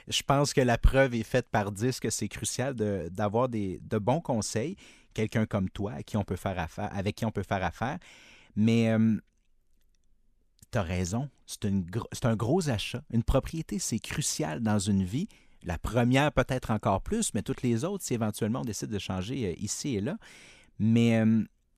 Je pense que la preuve est faite par 10 que c'est crucial de, d'avoir des, de bons conseils. Quelqu'un comme toi à qui on peut faire affaire, avec qui on peut faire affaire. Mais euh, tu as raison, c'est, une gr- c'est un gros achat. Une propriété, c'est crucial dans une vie. La première, peut-être encore plus, mais toutes les autres, si éventuellement on décide de changer ici et là. Mais.